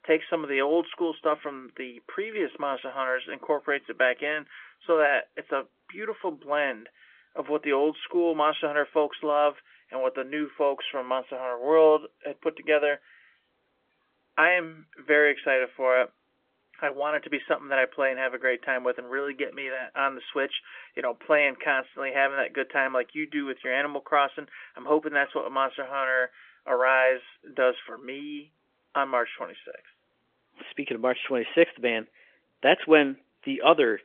takes some of the old school stuff from the previous Monster Hunters, incorporates it back in so that it's a beautiful blend of what the old school Monster Hunter folks love and what the new folks from Monster Hunter World had put together. I am very excited for it. I want it to be something that I play and have a great time with and really get me that on the Switch, you know, playing constantly, having that good time like you do with your Animal Crossing. I'm hoping that's what Monster Hunter Arise does for me on March 26th. Speaking of March 26th, man, that's when the other